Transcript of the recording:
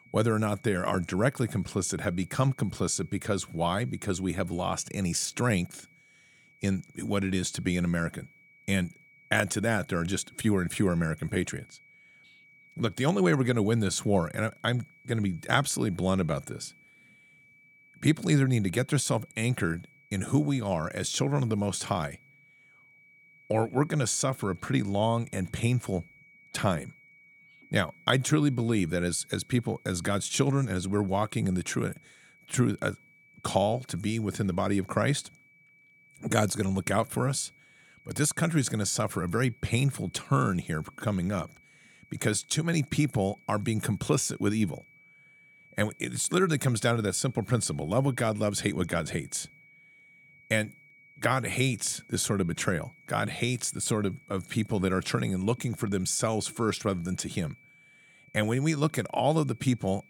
whether or not they are directly complicit, have become complicit because why? Because we have lost any strength in what it is to be an American. And add to that, there are just fewer and fewer American patriots. Look, the only way we're going to win this war, and I'm going to be absolutely blunt about this. People either need to get themselves anchored in who we are as children of the Most High, or we're going to suffer a pretty long and painful time. Now, I truly believe that as as people as God's children, as we're walking in the true true uh, call to be within the body of Christ, God's going to look out for us. But this country is going to suffer a very painful turn here coming up because too many people are being complicit with evil. And it literally comes down to that simple principle love what God loves, hate what God hates. And God hates this sort of betrayal. God hates the sort of, of people that are turning and looking for themselves first rather than to Him. And when we look at all of the people